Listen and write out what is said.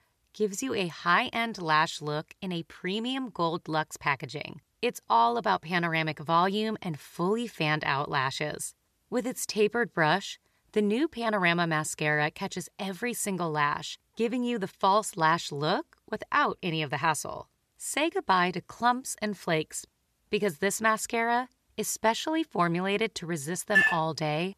gives you a high end lash look in a premium gold luxe packaging. It's all about panoramic volume and fully fanned out lashes. With its tapered brush, the new panorama mascara catches every single lash giving you the false lash look without any of the hassle say goodbye to clumps and flakes because this mascara is specially formulated to resist them all day